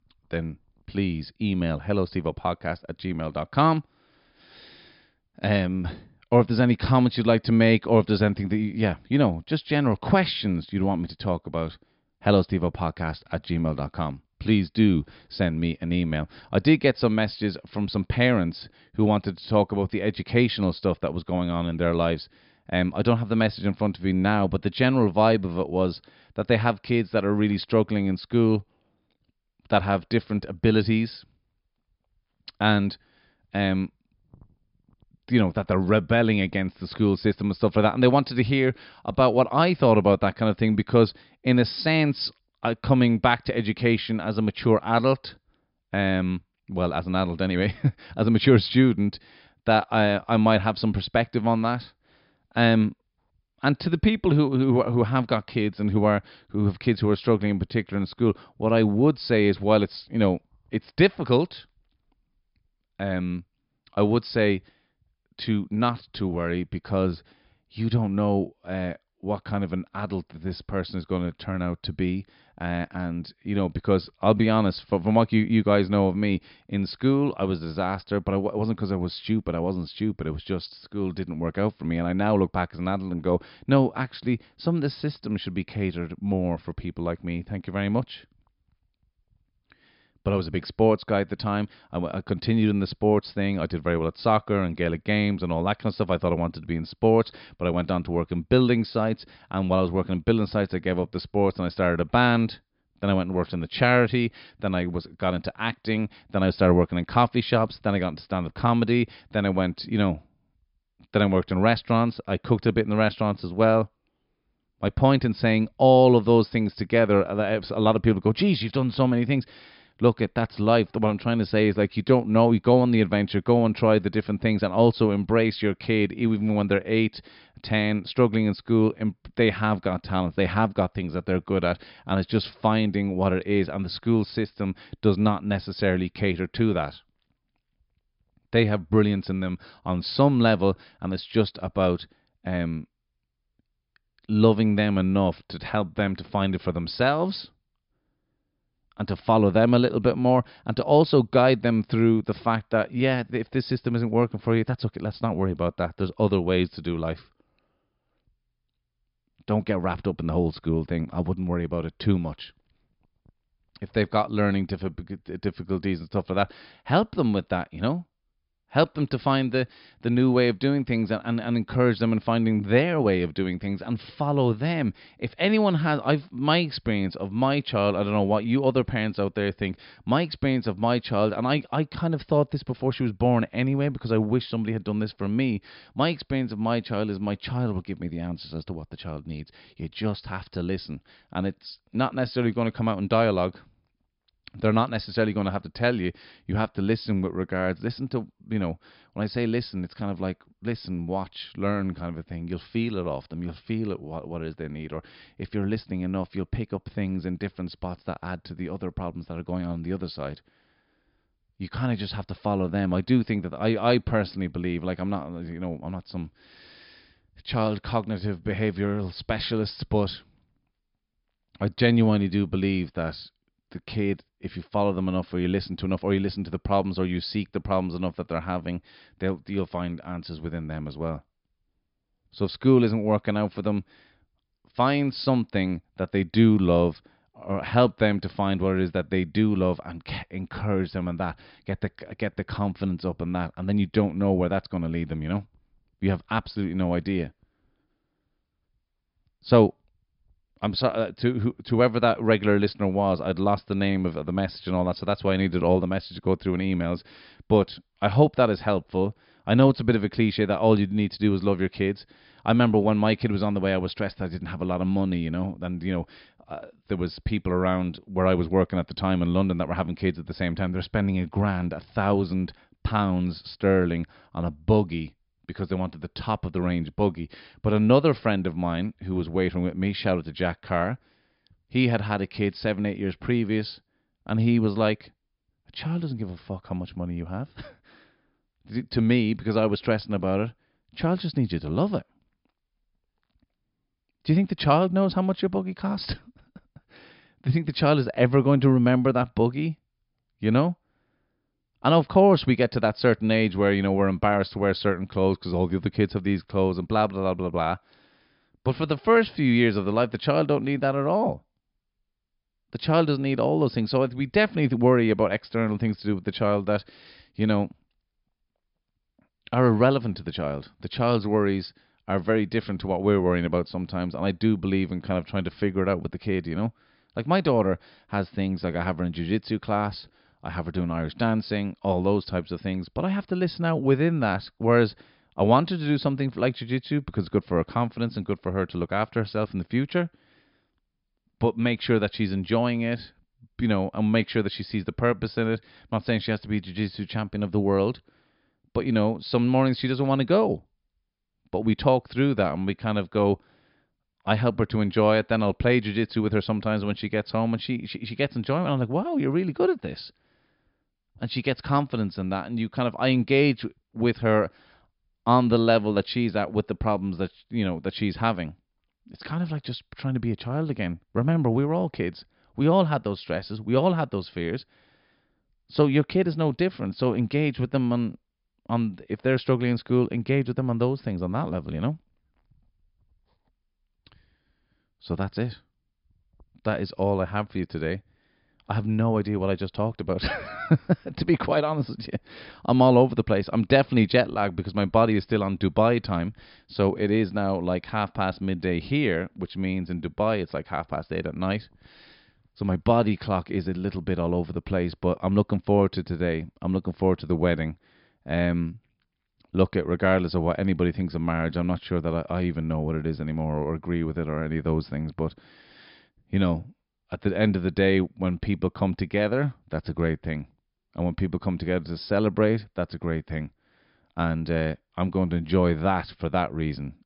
then please email podcast at gmail.com um, or if there's any comments you'd like to make or if there's anything that, you, yeah, you know, just general questions you'd want me to talk about, Hello podcast at gmail.com. Please do send me an email. I did get some messages from some parents who wanted to talk about the educational stuff that was going on in their lives. Um, I don't have the message in front of me now, but the general vibe of it was that they have kids that are really struggling in school that have different abilities and, um, you know, that they're rebelling against the school system and stuff like that. And they wanted to hear about what I thought about that kind of thing because, in a sense, uh, coming back to education as a mature adult, um, well, as an adult anyway, as a mature student, that I, I might have some perspective on that. Um, and to the people who, who who have got kids and who are who have kids who are struggling in particular in school what i would say is while it's you know it's difficult um, i would say to not to worry because you don't know uh, what kind of an adult this person is going to turn out to be. Uh, and, you know, because I'll be honest, from what you, you guys know of me, in school I was a disaster, but I w- it wasn't because I was stupid. I wasn't stupid. It was just school didn't work out for me. And I now look back as an adult and go, no, actually, some of the system should be catered more for people like me. Thank you very much. But I was a big sports guy at the time. I continued in the sports thing. I did very well at soccer and Gaelic games and all that kind of stuff. I thought I wanted to be in sports, but I went on to work in building sites. And while I was working in building sites, I gave up the sports and I started a band. Then I went and worked in the charity. Then I was got into acting. Then I started working in coffee shops. Then I got into stand up comedy. Then I went, you know, then I worked in restaurants. I cooked a bit in the restaurants as well. My point in saying all of those things together, a lot of people go, geez, you've done so many things. Look, at, that's life. What I'm trying to say is, like, you don't know. You go on the adventure, go and try the different things, and also embrace your kid, even when they're eight, 8, 10, struggling in school. They have got talents. They have got things that they're good at, and it's just finding what it is. And the school system does not necessarily cater to that. They have brilliance in them on some level, and it's just about um, loving them enough to help them to find it for themselves. And to follow them a little bit more and to also guide them through the fact that, yeah, if this system isn't working for you, that's okay. Let's not worry about that. There's other ways to do life. Don't get wrapped up in the whole school thing. I wouldn't worry about it too much. If they've got learning difficulties and stuff like that, help them with that, you know? Help them to find the, the new way of doing things and, and, and encourage them in finding their way of doing things and follow them. If anyone has, I've, my experience of my child, I don't know what you other parents out there think, my experience of my child, and I, I kind of thought this before she was born anyway, because I wish somebody had done this for me. My experience of my child is my child will give me the answers as to what the child needs. You just have to listen. And it's not necessarily going to come out in dialogue they're not necessarily going to have to tell you you have to listen with regards listen to you know when i say listen it's kind of like listen watch learn kind of a thing you'll feel it off them you'll feel it what, what is they need or if you're listening enough you'll pick up things in different spots that add to the other problems that are going on on the other side you kind of just have to follow them i do think that I, I personally believe like i'm not you know i'm not some child cognitive behavioral specialist but i genuinely do believe that the kid if you follow them enough or you listen to enough or you listen to the problems or you seek the problems enough that they're having they'll you'll find answers within them as well so if school isn't working out for them find something that they do love or help them to find what it is that they do love and get, encourage them and that get the get the confidence up in that and then you don't know where that's going to lead them you know you have absolutely no idea so I'm sorry to, to whoever that regular listener was. I'd lost the name of the message and all that, so that's why I needed all the messages to go through in emails. But I hope that is helpful. I know it's a bit of a cliche that all you need to do is love your kids. I remember when my kid was on the way, I was stressed. That I didn't have a lot of money, you know. And you know, uh, there was people around where I was working at the time in London that were having kids at the same time. They're spending a grand, a thousand pounds sterling on a buggy. Because they wanted the top of the range buggy, but another friend of mine who was waiting with me shouted to Jack Carr. He had had a kid seven, eight years previous, and he was like, "A child doesn't give a fuck how much money you have." to me, because I was stressing about it, a child just needs you to love it. Do you think the child knows how much your buggy cost? Do you think the child is ever going to remember that buggy? You know. And of course, we get to that certain age where you know we're embarrassed to wear certain clothes because all the other kids have these clothes and blah blah blah blah blah. But for the first few years of the life, the child don't need that at all. The child doesn't need all those things. So we definitely worry about external things to do with the child that, you know, are irrelevant to the child. The child's worries are very different to what we're worrying about sometimes. And I do believe in kind of trying to figure it out with the kid. You know, like my daughter has things like I have her in jujitsu class. I have her doing Irish dancing, all those types of things. But I have to listen out within that. Whereas I wanted to do something like Jiu Jitsu because it's good for her confidence and good for her to look after herself in the future. But make sure that she's enjoying it, you know, and make sure that she sees the purpose in it. I'm not saying she has to be Jiu Jitsu champion of the world. But, you know, some mornings she doesn't want to go. But we talk through that and we kind of go, I help her to enjoy it. Then I'll play Jiu Jitsu with her sometimes when she gets home and she, she, she gets enjoyment. I'm like, wow, you're really good at this. And she gets confidence in that, and you kind of I engage with her on the level that she's at with the problems that you know that she's having. It's kind of like just trying to be a child again. remember we were all kids, we all had those stresses, we all had those fears, so your kid is no different, so engage with them on on if they're struggling in school, engage with them on those things on that level, you know so that's it. That is all I have for you today. I have no idea what I just talked about. to be quite honest with you, I'm all over the place. I'm definitely jet lagged because my body is still on Dubai time. So it is now like half past midday here, which means in Dubai it's like half past eight at night. So my body clock is a little bit all over the place. But I'm looking forward to today. I'm looking forward to the wedding. Um, look at regardless of what anybody thinks of marriage, I'm not sure that I, I even know what it is anymore or agree with it or any of those things. But, you know, at the end of the day, when people come together, that's a great thing. And when people come together to celebrate, that's a great thing. And uh, I'm going to enjoy that for that reason.